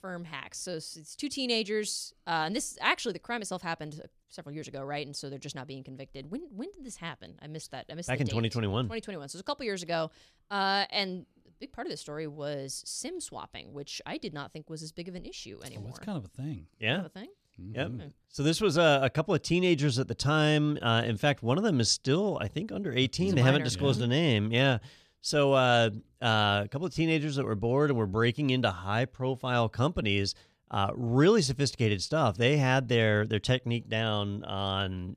hacks so it's two teenagers uh and this actually the crime itself happened several years ago right and so they're just not being convicted when when did this happen i missed that i missed back the in date. 2021 2021 so it's a couple years ago uh and a big part of the story was sim swapping, which I did not think was as big of an issue anymore. That's oh, kind of a thing. Yeah. Kind of a thing? Mm-hmm. Yep. So, this was a, a couple of teenagers at the time. Uh, in fact, one of them is still, I think, under 18. He's they Reiner, haven't disclosed a yeah. name. Yeah. So, uh, uh, a couple of teenagers that were bored and were breaking into high profile companies, uh, really sophisticated stuff. They had their, their technique down on